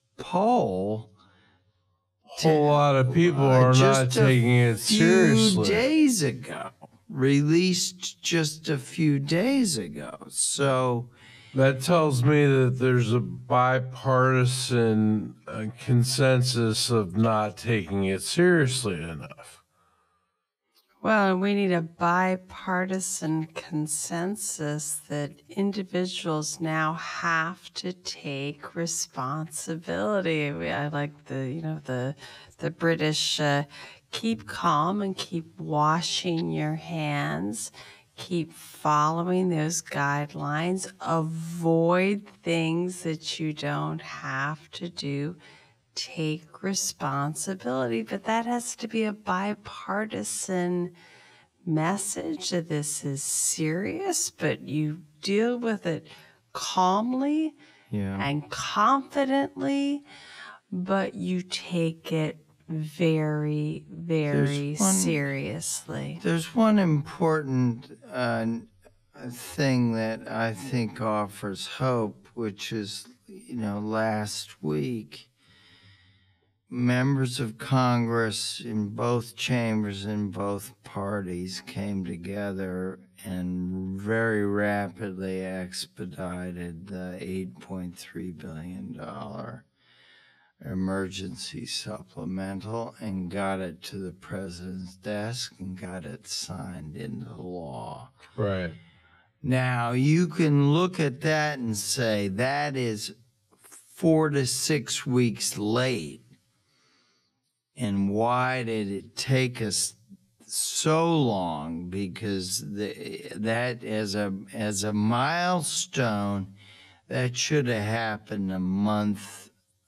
poll. Whole to, lot of people uh, are just not a taking a few it seriously. Days ago, released just a few days ago. So that tells me that there's a bipartisan uh, consensus of not taking it seriously enough. Well, we need a bipartisan consensus that individuals now have to take responsibility. I, mean, I like the you know the the British uh, keep calm and keep washing your hands, keep following those guidelines, avoid things that you don't have to do take responsibility but that has to be a bipartisan message that this is serious but you deal with it calmly yeah. and confidently but you take it very very there's one, seriously there's one important uh, thing that i think offers hope which is you know last week members of congress in both chambers in both parties came together and very rapidly expedited the 8.3 billion dollar emergency supplemental and got it to the president's desk and got it signed into law right now you can look at that and say that is 4 to 6 weeks late. And why did it take us so long because the, that as a as a milestone that should have happened a month